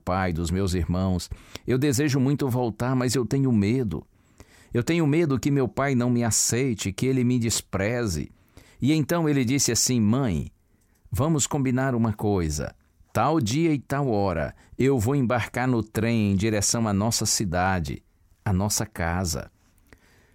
pai, dos meus irmãos. Eu desejo muito voltar, mas eu tenho medo. Eu tenho medo que meu pai não me aceite, que ele me despreze. E então ele disse assim: "Mãe, vamos combinar uma coisa. Tal dia e tal hora eu vou embarcar no trem em direção à nossa cidade, à nossa casa.